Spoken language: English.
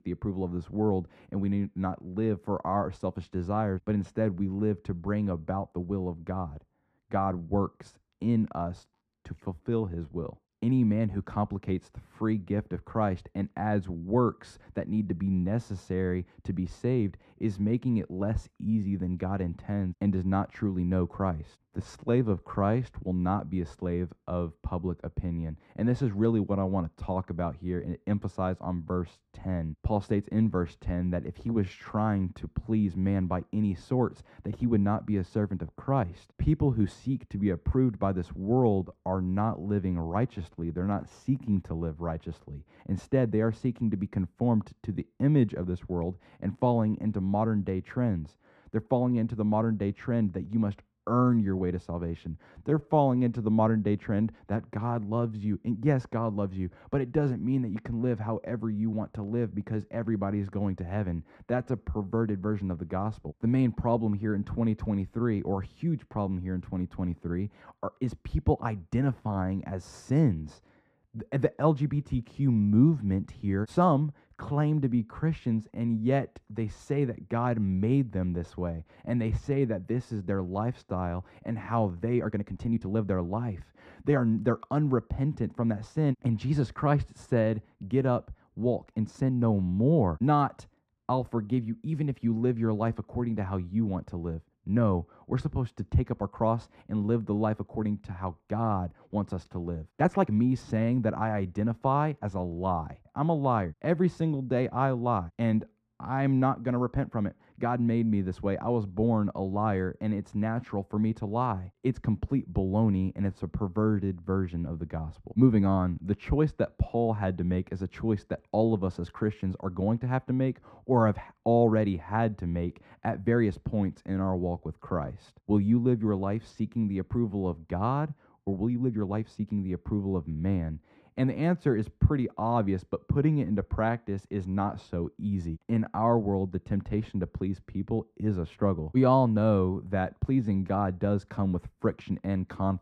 the approval of this world, and we do not live for our selfish desires, but instead we live to bring about the will of God. God works in us to fulfill his will any man who complicates the free gift of Christ and adds works that need to be necessary to be saved is making it less easy than God intends and does not truly know Christ. The slave of Christ will not be a slave of public opinion. And this is really what I want to talk about here and emphasize on verse 10. Paul states in verse 10 that if he was trying to please man by any sorts, that he would not be a servant of Christ. People who seek to be approved by this world are not living righteously. They're are not seeking to live righteously. Instead, they are seeking to be conformed to the image of this world and falling into modern day trends. They're falling into the modern day trend that you must earn your way to salvation. They're falling into the modern day trend that God loves you. And yes, God loves you, but it doesn't mean that you can live however you want to live because everybody is going to heaven. That's a perverted version of the gospel. The main problem here in 2023, or a huge problem here in 2023, are, is people identifying as sins the lgbtq movement here some claim to be christians and yet they say that god made them this way and they say that this is their lifestyle and how they are going to continue to live their life they are they're unrepentant from that sin and jesus christ said get up walk and sin no more not i'll forgive you even if you live your life according to how you want to live no we're supposed to take up our cross and live the life according to how god wants us to live that's like me saying that i identify as a lie i'm a liar every single day i lie and I'm not gonna repent from it. God made me this way. I was born a liar and it's natural for me to lie. It's complete baloney and it's a perverted version of the gospel. Moving on, the choice that Paul had to make is a choice that all of us as Christians are going to have to make or have already had to make at various points in our walk with Christ. Will you live your life seeking the approval of God or will you live your life seeking the approval of man? And the answer is pretty obvious, but putting it into practice is not so easy. In our world, the temptation to please people is a struggle. We all know that pleasing God does come with friction and